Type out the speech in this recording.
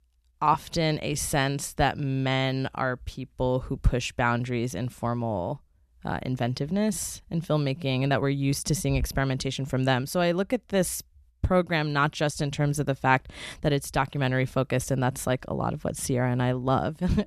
Often a sense that men are people who push boundaries in formal uh, inventiveness in filmmaking, and that we're used to seeing experimentation from them. So I look at this program not just in terms of the fact that it's documentary focused, and that's like a lot of what Sierra and I love,